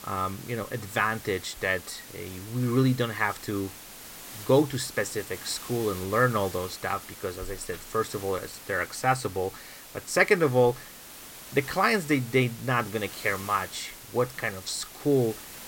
um you know advantage that uh, we really don't have to go to specific school and learn all those stuff because as i said first of all they're accessible but second of all the clients they they not going to care much what kind of school